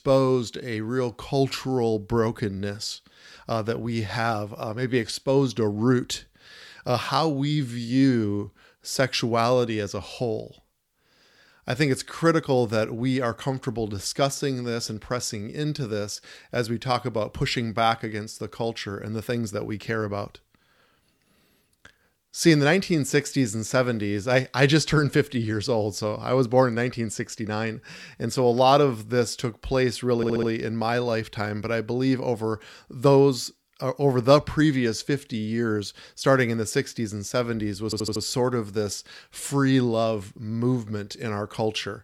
a real cultural brokenness uh, that we have, uh, maybe exposed a root of uh, how we view sexuality as a whole. I think it's critical that we are comfortable discussing this and pressing into this as we talk about pushing back against the culture and the things that we care about see in the 1960s and 70s I, I just turned 50 years old so i was born in 1969 and so a lot of this took place really in my lifetime but i believe over those uh, over the previous 50 years starting in the 60s and 70s was sort of this free love movement in our culture